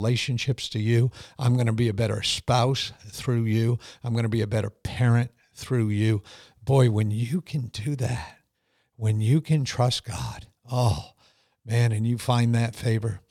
to you. I'm going to be a better spouse through you. I'm going to be a better parent through you. Boy, when you can do that. When you can trust God, oh man, and you find that favor,